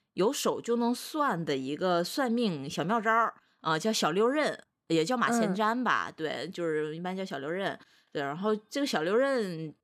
有手就能算的一个算命小妙招啊、呃，叫小六壬，也叫马前瞻吧、嗯？对，就是一般叫小六壬。对，然后这个小六壬